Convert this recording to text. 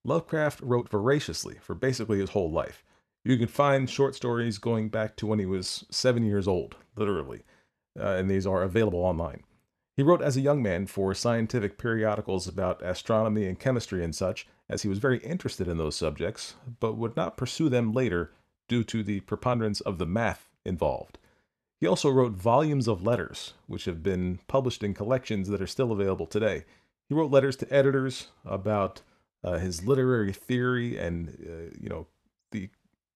Lovecraft wrote voraciously for basically his whole life. You can find short stories going back to when he was seven years old, literally, uh, and these are available online. He wrote as a young man for scientific periodicals about astronomy and chemistry and such, as he was very interested in those subjects, but would not pursue them later due to the preponderance of the math involved. He also wrote volumes of letters, which have been published in collections that are still available today. He wrote letters to editors about uh, his literary theory and uh, you know the